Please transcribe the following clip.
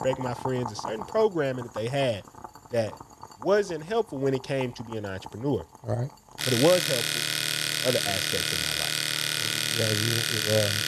my friends. There's certain programming that they had that wasn't helpful when it came to being an entrepreneur. All right. But it was helpful for other aspects of my life. If, yeah, well, if